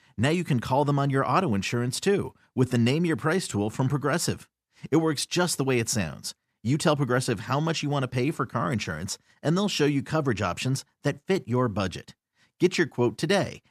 Now you can call them on your auto insurance too with the Name Your Price tool from Progressive. It works just the way it sounds. You tell Progressive how much you want to pay for car insurance, and they'll show you coverage options that fit your budget. Get your quote today